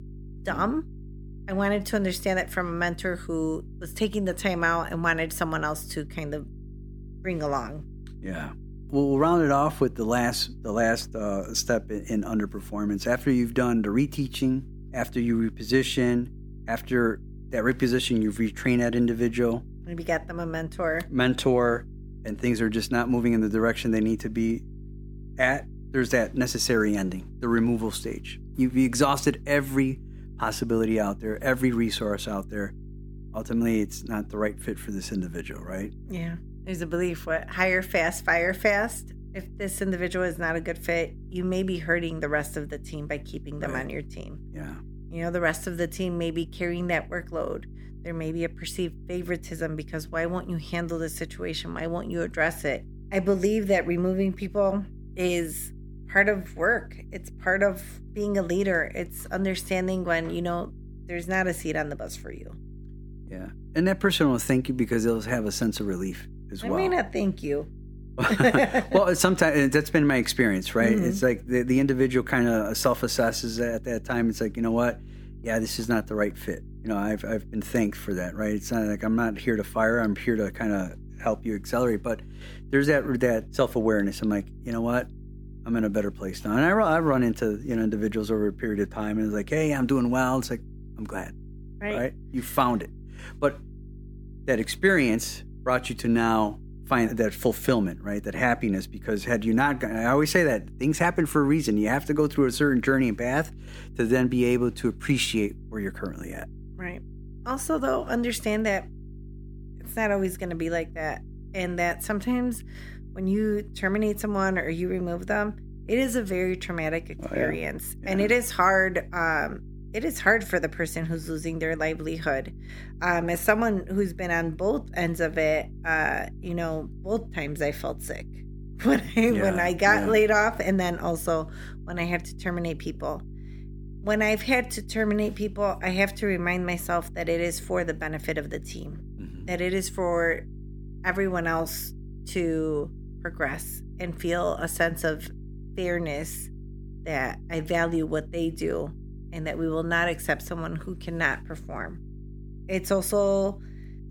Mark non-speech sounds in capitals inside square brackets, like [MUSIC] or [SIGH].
dumb i wanted to understand that from a mentor who was taking the time out and wanted someone else to kind of bring along yeah Well, we'll round it off with the last the last uh, step in, in underperformance after you've done the reteaching after you reposition after that reposition you've retrained that individual maybe get them a mentor mentor and things are just not moving in the direction they need to be at there's that necessary ending the removal stage you've exhausted every Possibility out there, every resource out there. Ultimately, it's not the right fit for this individual, right? Yeah. There's a belief what? Hire fast, fire fast. If this individual is not a good fit, you may be hurting the rest of the team by keeping them right. on your team. Yeah. You know, the rest of the team may be carrying that workload. There may be a perceived favoritism because why won't you handle the situation? Why won't you address it? I believe that removing people is. Part of work. It's part of being a leader. It's understanding when you know there's not a seat on the bus for you. Yeah, and that person will thank you because they'll have a sense of relief as I well. I may not thank you. [LAUGHS] [LAUGHS] well, sometimes that's been my experience, right? Mm-hmm. It's like the, the individual kind of self assesses at that time. It's like you know what? Yeah, this is not the right fit. You know, I've I've been thanked for that, right? It's not like I'm not here to fire. I'm here to kind of help you accelerate. But there's that that self awareness. I'm like, you know what? I'm in a better place now, and I, I run into you know individuals over a period of time, and it's like, hey, I'm doing well. It's like, I'm glad, right? right? You found it, but that experience brought you to now find that fulfillment, right? That happiness because had you not, I always say that things happen for a reason. You have to go through a certain journey and path to then be able to appreciate where you're currently at, right? Also, though, understand that it's not always going to be like that, and that sometimes. When you terminate someone or you remove them, it is a very traumatic experience. Oh, yeah. Yeah. And it is hard. Um, it is hard for the person who's losing their livelihood. Um, as someone who's been on both ends of it, uh, you know, both times I felt sick when I, yeah. when I got yeah. laid off. And then also when I have to terminate people. When I've had to terminate people, I have to remind myself that it is for the benefit of the team, mm-hmm. that it is for everyone else to progress and feel a sense of fairness that I value what they do and that we will not accept someone who cannot perform. It's also